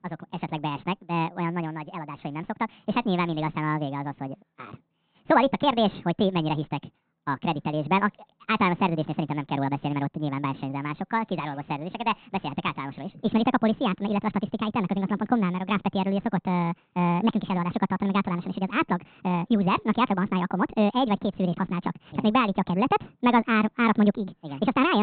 azok esetleg beesnek, de olyan nagyon nagy eladásaim nem szoktak, és hát nyilván mindig aztán a vége az az, hogy ár. Szóval itt a kérdés, hogy ti mennyire hisztek a kreditelésben. A, Általános a szerződésnél szerintem nem kell róla beszélni, mert ott nyilván bársenyzel másokkal, kizárólagos szerződéseket, de beszélhetek általánosról is. Ismeritek a polisziát, illetve a statisztikáit ennek az ingatlan.com-nál, mert a Graf Peti ugye szokott Nekünk is előadásokat tartani meg általánosan is, hogy az átlag user, aki átlagban használja a komot, egy vagy két szűrést használ csak. Tehát még beállítja a kerületet, meg az ár, árat mondjuk így. És aztán